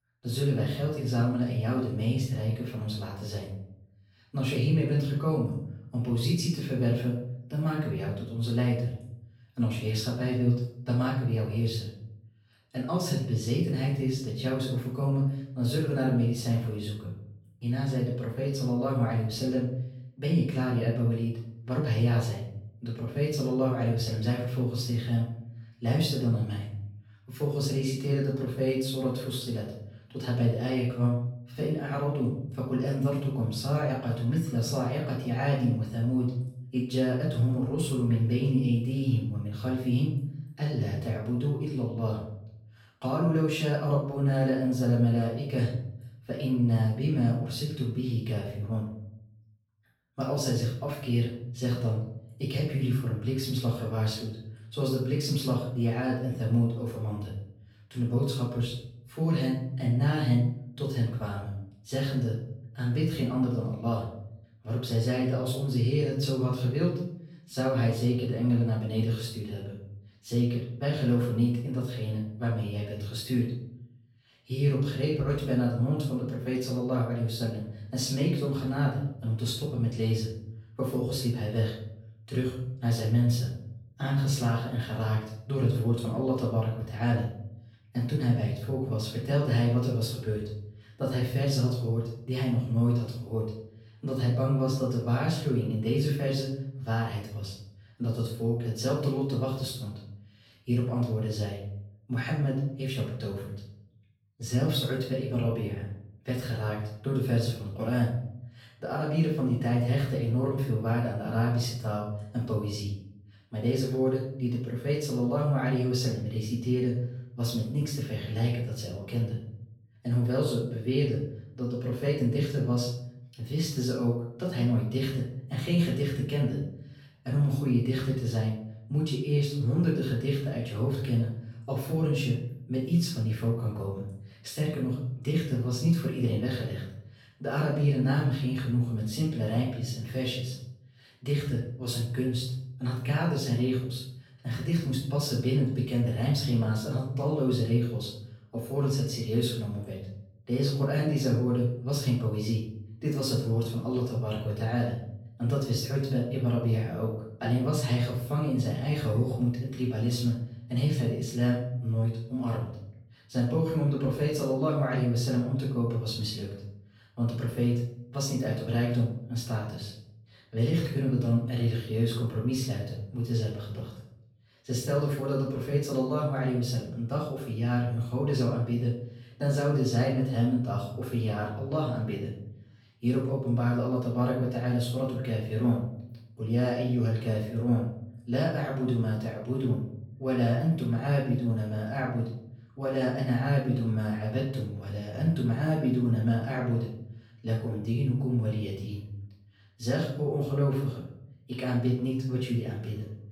dan zullen wij geld inzamelen en jou de meest rijke van ons laten zijn. En als jij hiermee bent gekomen om positie te verwerven, dan maken we jou tot onze leider. En als je heerschappij wilt, dan maken we jou heerser. En als het bezetenheid is dat jou is overkomen, dan zullen we naar een medicijn voor je zoeken. Inna zei de profeet sallallahu alayhi wa sallam, Ben je klaar je ebba walid? Waarop hij ja zei. The prophet صلى الله عليه وسلم زاي فوق السيخام لا يستدرنا معي. فوق السريسيتيرة ذا بروفيت سورة فصلت تضحى بعد آية كاملة فإن أعرضوا فقل أنذرتكم صاعقة مثل صاعقة عاد وثمود إذ جاءتهم الرسل من بين أيديهم ومن خلفهم ألا تعبدوا إلا الله. قالوا لو شاء ربنا لأنزل ملائكة فإنا بما أرسلتم به كافرون. مرأة أوسع أفكير زيخ دن. Ik heb jullie voor een bliksemslag gewaarschuwd, zoals de bliksemslag die Aad en Thamud overmande, toen de boodschappers voor hen en na hen tot hem kwamen, zeggende, aanbid geen ander dan Allah. Waarop zij zeiden, als onze Heer het zo had gewild, zou hij zeker de engelen naar beneden gestuurd hebben. Zeker, wij geloven niet in datgene waarmee jij bent gestuurd. Hierop greep Utbé naar de mond van de profeet sallallahu alayhi wasallam en smeekte om genade en om te stoppen met lezen. Vervolgens liep hij weg terug naar zijn mensen, aangeslagen en geraakt door het woord van Allah ta'barak wa ta'ala. En toen hij bij het volk was, vertelde hij wat er was gebeurd, dat hij verzen had gehoord die hij nog nooit had gehoord, en dat hij bang was dat de waarschuwing in deze verzen waarheid was, en dat het volk hetzelfde lot te wachten stond. Hierop antwoordde zij, Mohammed heeft jou betoverd. Zelfs Uthba ibn Rabi'a werd geraakt door de verzen van de Koran, de Arabieren van die tijd hechten enorm veel waarde aan de Arabische taal en poëzie. Maar deze woorden, die de profeet sallallahu alaihi wasallam reciteerde, was met niks te vergelijken dat zij al kenden. En hoewel ze beweerden dat de profeet een dichter was, wisten ze ook dat hij nooit dichte en geen gedichten kende. En om een goede dichter te zijn, moet je eerst honderden gedichten uit je hoofd kennen, alvorens je met iets van niveau kan komen. Sterker nog, dichten was niet voor iedereen weggelegd. De Arabieren namen geen genoegen met simpele rijmpjes en versjes. Dichten was een kunst en had kaders en regels. Een gedicht moest passen binnen de bekende rijmschema's en had talloze regels, alvorens het serieus genomen werd. Deze Koran die zij hoorden was geen poëzie. Dit was het woord van Allah. En dat wist Utbe ibn ook. Alleen was hij gevangen in zijn eigen hoogmoed en tribalisme en heeft hij de islam nooit omarmd. Zijn poging om de profeet sallallahu alayhi wa om te kopen was mislukt. Want de profeet was niet uit op rijkdom en status. Wellicht kunnen we dan een religieus compromis sluiten, moeten ze hebben gedacht. Ze stelden voor dat de profeet sallallahu alayhi wa sallam een dag of een jaar hun goden zou aanbidden, dan zouden zij met hem een dag of een jaar Allah aanbidden. Hierop openbaarde Allah sallallahu alayhi wa sallam kafirun. Qul ya kafirun, la ma wala antum wala ana wala antum Lekom dinukum waliedien. Zeg, o ongelovigen, ik aanbid niet wat jullie aanbidden.